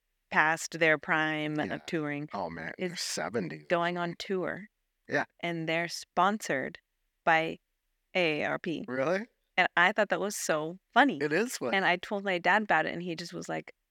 past their prime yeah. of touring. Oh man, you are seventy going on tour. Yeah, and they're sponsored by AARP. Really? And I thought that was so funny. It is funny. And I told my dad about it, and he just was like,